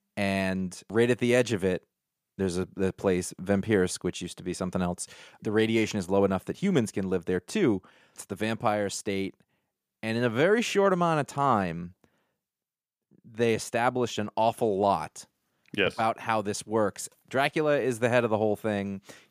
and right at the edge of it, there's a the place, Vampirisk, which used to be something else. The radiation is low enough that humans can live there too. It's the vampire state. And in a very short amount of time, they established an awful lot. Yes. about how this works. Dracula is the head of the whole thing.